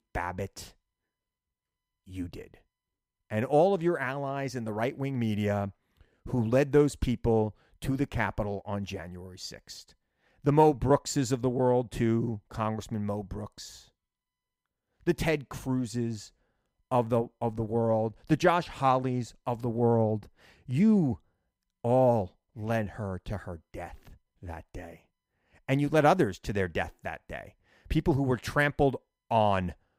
Babbitt? You did. And all of your allies in the right-wing media who led those people to the Capitol on January 6th. The Mo Brookses of the World, too, Congressman Mo Brooks, the Ted Cruz's of the of the world, the Josh Hollies of the world. You all led her to her death that day. And you led others to their death that day. People who were trampled on